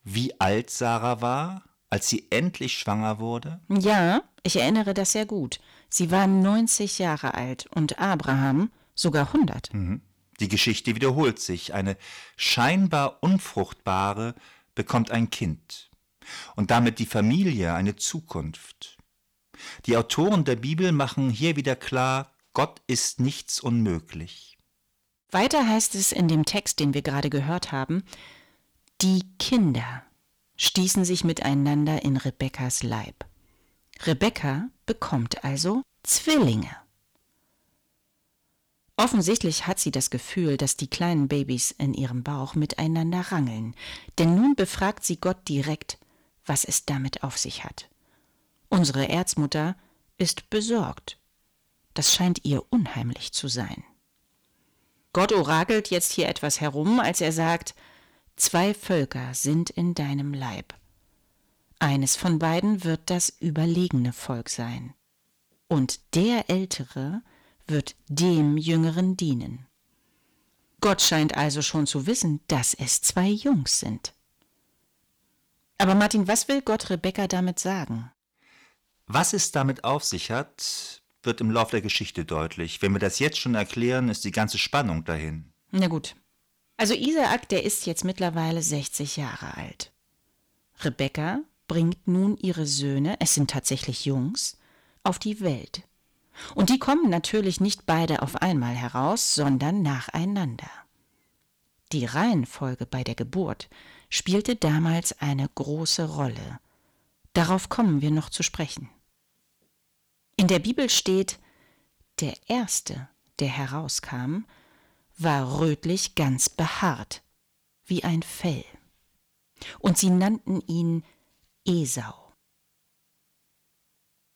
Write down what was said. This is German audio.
wie alt Sarah war? Als sie endlich schwanger wurde. Ja, ich erinnere das sehr gut. Sie waren 90 Jahre alt und Abraham sogar 100. Die Geschichte wiederholt sich. Eine scheinbar unfruchtbare bekommt ein Kind und damit die Familie eine Zukunft. Die Autoren der Bibel machen hier wieder klar, Gott ist nichts unmöglich. Weiter heißt es in dem Text, den wir gerade gehört haben, die Kinder stießen sich miteinander in Rebekkas Leib. Rebekka bekommt also Zwillinge. Offensichtlich hat sie das Gefühl, dass die kleinen Babys in ihrem Bauch miteinander rangeln, denn nun befragt sie Gott direkt, was es damit auf sich hat. Unsere Erzmutter ist besorgt. Das scheint ihr unheimlich zu sein. Gott orakelt jetzt hier etwas herum, als er sagt, zwei Völker sind in deinem Leib eines von beiden wird das überlegene Volk sein und der ältere wird dem jüngeren dienen gott scheint also schon zu wissen dass es zwei Jungs sind aber martin was will gott rebecca damit sagen was es damit auf sich hat wird im lauf der geschichte deutlich wenn wir das jetzt schon erklären ist die ganze spannung dahin na gut also Isaak, der ist jetzt mittlerweile sechzig Jahre alt. Rebekka bringt nun ihre Söhne, es sind tatsächlich Jungs, auf die Welt. Und die kommen natürlich nicht beide auf einmal heraus, sondern nacheinander. Die Reihenfolge bei der Geburt spielte damals eine große Rolle. Darauf kommen wir noch zu sprechen. In der Bibel steht, der Erste, der herauskam, war rötlich ganz behaart wie ein Fell. Und sie nannten ihn Esau.